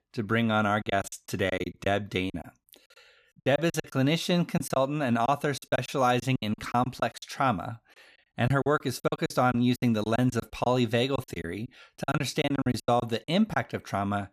to bring on our guest today, Deb Dana. Deb is a clinician, consultant, and author specializing in complex trauma. And her work is focused on using the lens of polyvagal theory to understand and resolve the impact of trauma